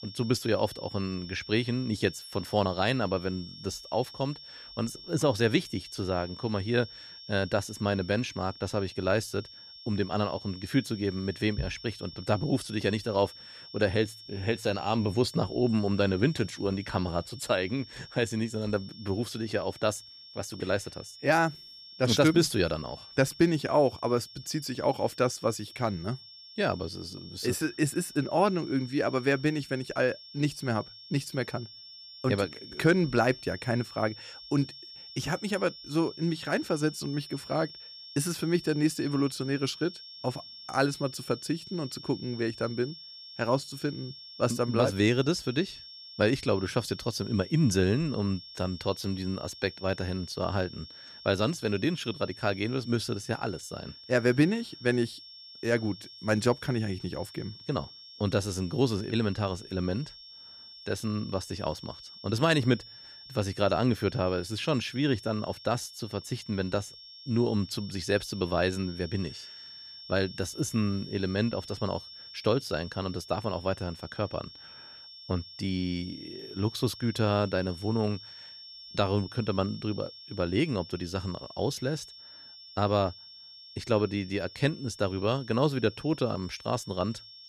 Und so bist du ja oft auch in Gesprächen, nicht jetzt von vornherein, aber wenn das aufkommt. Und es ist auch sehr wichtig zu sagen, guck mal, hier, äh, das ist meine Benchmark, das habe ich geleistet um dem anderen auch ein Gefühl zu geben, mit wem er spricht. Und da berufst du dich ja nicht darauf oder hältst, hältst deinen Arm bewusst nach oben, um deine vintage in die Kamera zu zeigen, weiß ich nicht, sondern da berufst du dich ja auf das, was du geleistet hast. Ja, das, und das bist du ja dann auch. Das bin ich auch, aber es bezieht sich auch auf das, was ich kann, ne? Ja, aber es ist, es, es, es ist in Ordnung irgendwie, aber wer bin ich, wenn ich all nichts mehr habe, nichts mehr kann? Und ja, aber können bleibt ja, keine Frage. Und ich habe mich aber so in mich reinversetzt und mich gefragt, ist es für mich der nächste evolutionäre Schritt, auf alles mal zu verzichten und zu gucken, wer ich dann bin, herauszufinden, was dann bleibt? Was wäre das für dich? Weil ich glaube, du schaffst dir ja trotzdem immer Inseln, um dann trotzdem diesen Aspekt weiterhin zu erhalten. Weil sonst, wenn du den Schritt radikal gehen willst, müsste das ja alles sein. Ja, wer bin ich? Wenn ich, ja gut, meinen Job kann ich eigentlich nicht aufgeben. Genau. Und das ist ein großes, elementares Element dessen, was dich ausmacht. Und das meine ich mit, was ich gerade angeführt habe. Es ist schon schwierig, dann auf das zu verzichten, wenn das nur um zu, sich selbst zu beweisen, wer bin ich. Weil das ist ein Element, auf das man auch stolz sein kann und das darf man auch weiterhin verkörpern. Und die Luxusgüter, deine Wohnung, darüber könnte man drüber überlegen, ob du die Sachen auslässt. Aber ich glaube, die, die Erkenntnis darüber, genauso wie der Tote am Straßenrand,